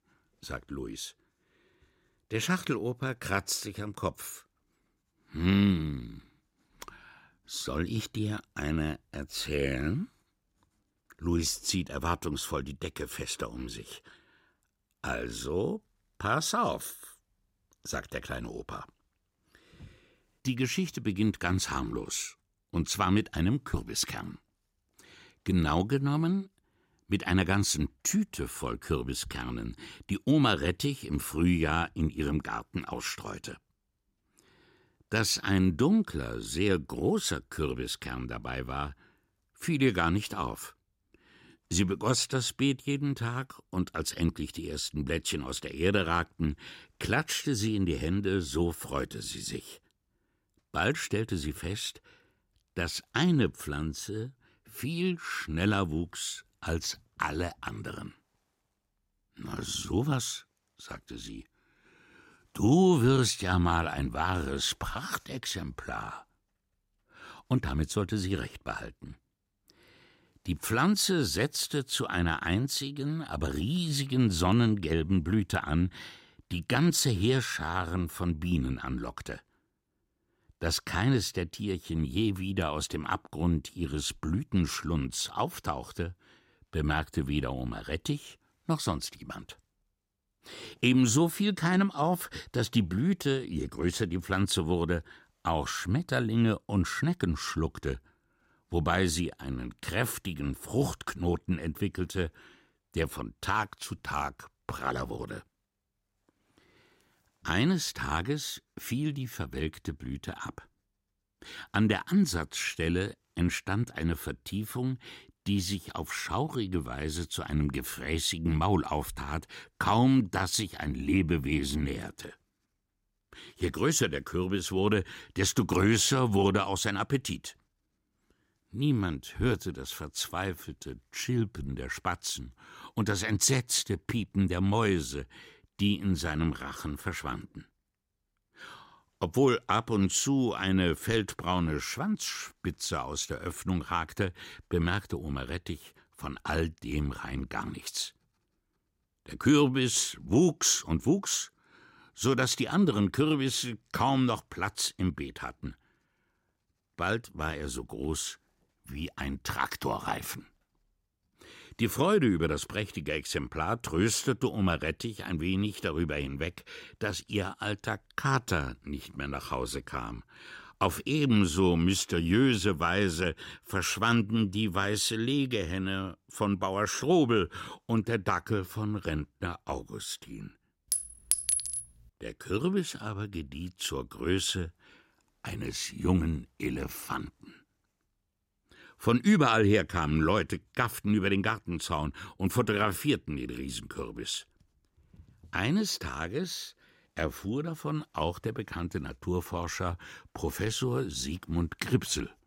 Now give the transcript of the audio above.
sagt Louis. Der Schachteloper kratzt sich am Kopf. Hm, soll ich dir eine erzählen? Louis zieht erwartungsvoll die Decke fester um sich. Also pass auf, sagt der kleine Opa. Die Geschichte beginnt ganz harmlos und zwar mit einem Kürbiskern. Genau genommen mit einer ganzen Tüte voll Kürbiskernen, die Oma Rettich im Frühjahr in ihrem Garten ausstreute. Dass ein dunkler, sehr großer Kürbiskern dabei war, fiel ihr gar nicht auf. Sie begoss das Beet jeden Tag und als endlich die ersten Blättchen aus der Erde ragten, klatschte sie in die Hände, so freute sie sich. Bald stellte sie fest, dass eine Pflanze viel schneller wuchs als alle anderen. »Na was? sagte sie, »du wirst ja mal ein wahres Prachtexemplar.« Und damit sollte sie recht behalten. Die Pflanze setzte zu einer einzigen, aber riesigen sonnengelben Blüte an, die ganze Heerscharen von Bienen anlockte dass keines der Tierchen je wieder aus dem Abgrund ihres Blütenschlunds auftauchte, bemerkte weder Omarettich noch sonst jemand. Ebenso fiel keinem auf, dass die Blüte, je größer die Pflanze wurde, auch Schmetterlinge und Schnecken schluckte, wobei sie einen kräftigen Fruchtknoten entwickelte, der von Tag zu Tag praller wurde. Eines Tages fiel die verwelkte Blüte ab. An der Ansatzstelle entstand eine Vertiefung, die sich auf schaurige Weise zu einem gefräßigen Maul auftat, kaum dass sich ein Lebewesen näherte. Je größer der Kürbis wurde, desto größer wurde auch sein Appetit. Niemand hörte das verzweifelte Chilpen der Spatzen und das entsetzte Piepen der Mäuse, die in seinem Rachen verschwanden. Obwohl ab und zu eine feldbraune Schwanzspitze aus der Öffnung ragte, bemerkte Omerettich von all dem rein gar nichts. Der Kürbis wuchs und wuchs, so daß die anderen Kürbisse kaum noch Platz im Beet hatten. Bald war er so groß wie ein Traktorreifen. Die Freude über das prächtige Exemplar tröstete Omerettich ein wenig darüber hinweg, daß ihr alter Kater nicht mehr nach Hause kam. Auf ebenso mysteriöse Weise verschwanden die weiße Legehenne von Bauer Strobel und der Dackel von Rentner Augustin. Der Kürbis aber gedieh zur Größe eines jungen Elefanten. Von überall her kamen Leute, gafften über den Gartenzaun und fotografierten den Riesenkürbis. Eines Tages erfuhr davon auch der bekannte Naturforscher Professor Siegmund Kripsel.